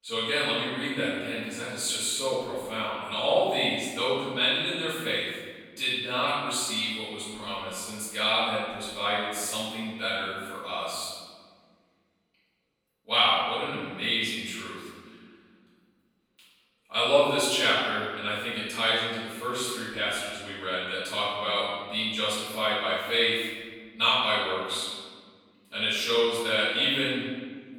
So, again, let me read that again, because that is just so profound. And all these, though commended in their faith, did not receive what was promised, since God had provided something better for us. Wow, what an amazing truth! I love this chapter, and I think it ties into the first three passages we read that talk about being justified by faith, not by works. And it shows that even